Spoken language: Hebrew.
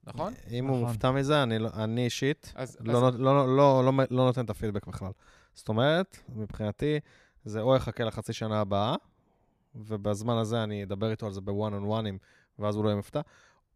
נכון? אם הוא מופתע מזה, אני אישית לא נותן את הפידבק בכלל. זאת אומרת, מבחינתי, זה או יחכה לחצי שנה הבאה, ובזמן הזה אני אדבר איתו על זה בוואן און וואנים, ואז הוא לא יהיה מופתע,